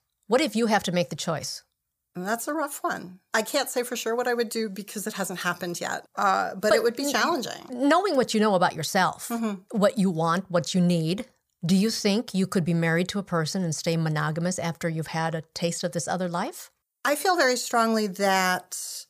What if you have to make the choice? That's a rough one. I can't say for sure what I would do because it hasn't happened yet, uh, but, but it would be n- challenging. Knowing what you know about yourself, mm-hmm. what you want, what you need, do you think you could be married to a person and stay monogamous after you've had a taste of this other life? I feel very strongly that